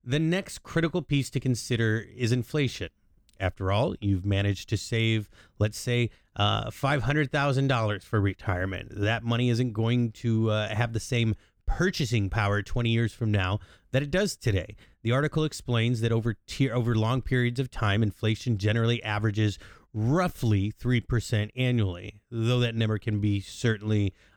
The next critical piece to consider is inflation. After all, you've managed to save, let's say, uh, five hundred thousand dollars for retirement. That money isn't going to uh, have the same purchasing power twenty years from now that it does today. The article explains that over tier, over long periods of time, inflation generally averages roughly three percent annually, though that number can be certainly